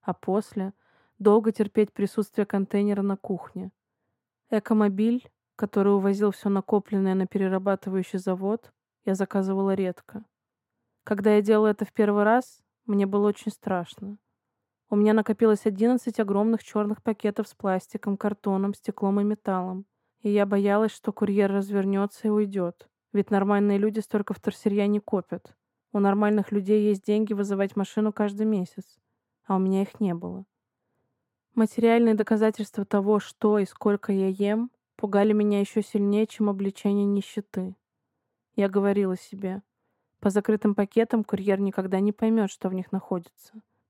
а после долго терпеть присутствие контейнера на кухне. Экомобиль, который увозил все накопленное на перерабатывающий завод, я заказывала редко. Когда я делала это в первый раз, мне было очень страшно. У меня накопилось одиннадцать огромных черных пакетов с пластиком, картоном, стеклом и металлом, и я боялась, что курьер развернется и уйдет. Ведь нормальные люди столько в не копят. У нормальных людей есть деньги вызывать машину каждый месяц, а у меня их не было. Материальные доказательства того, что и сколько я ем, пугали меня еще сильнее, чем обличение нищеты. Я говорила себе: по закрытым пакетам курьер никогда не поймет, что в них находится.